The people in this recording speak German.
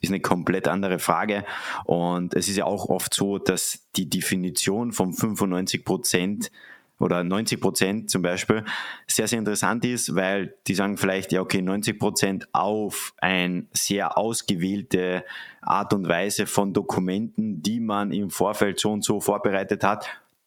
ist eine komplett andere Frage. Und es ist ja auch oft so, dass die Definition von 95 Prozent oder 90 Prozent zum Beispiel sehr, sehr interessant ist, weil die sagen vielleicht, ja, okay, 90 Prozent auf eine sehr ausgewählte Art und Weise von Dokumenten, die man im Vorfeld so und so vorbereitet hat,